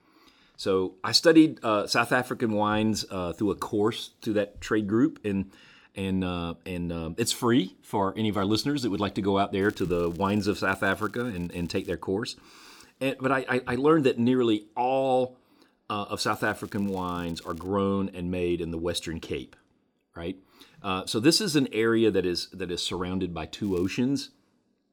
so i studied uh, south african wines uh, through a course through that trade group and, and, uh, and uh, it's free for any of our listeners that would like to go out there to the wines of south africa and, and take their course and, but I, I learned that nearly all uh, of south african wines are grown and made in the western cape right uh, so this is an area that is that is surrounded by two oceans